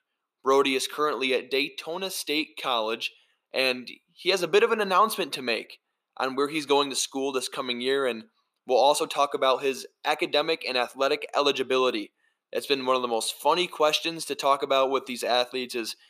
brody is currently at daytona state college, and he has a bit of an announcement to make on where he's going to school this coming year. and we'll also talk about his academic and athletic eligibility. it's been one of the most funny questions to talk about with these athletes is,